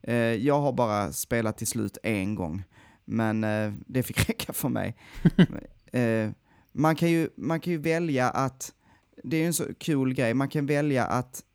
Uh, jag har bara spelat till slut en gång, men uh, det fick räcka för mig. uh, man kan ju, man kan ju välja att, det är ju en så kul grej, man kan välja att